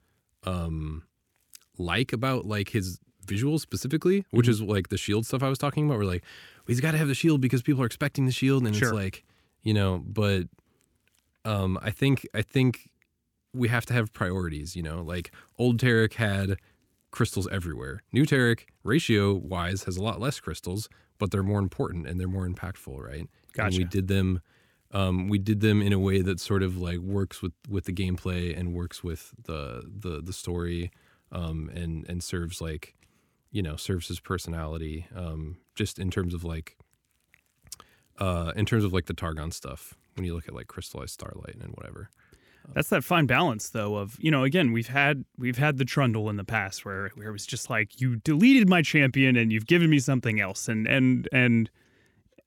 um, like about, like, his visuals specifically, which mm-hmm. is, like, the shield stuff I was talking about, where, like— He's gotta have the shield because people are expecting the shield and sure. it's like, you know, but um I think I think we have to have priorities, you know. Like old Tarek had crystals everywhere. New Tarek, ratio wise, has a lot less crystals, but they're more important and they're more impactful, right? Gotcha. And we did them um, we did them in a way that sort of like works with, with the gameplay and works with the the the story um, and and serves like you know serves his personality um just in terms of like uh in terms of like the targon stuff when you look at like crystallized starlight and whatever that's um, that fine balance though of you know again we've had we've had the trundle in the past where, where it was just like you deleted my champion and you've given me something else and and and